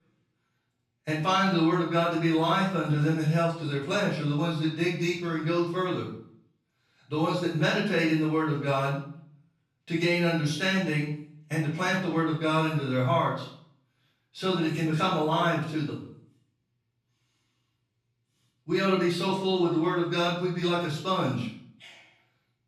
and find the word of god to be life unto them and health to their flesh are the ones that dig deeper and go further the ones that meditate in the word of god to gain understanding and to plant the word of god into their hearts so that it can become alive to them we ought to be so full with the word of god we'd be like a sponge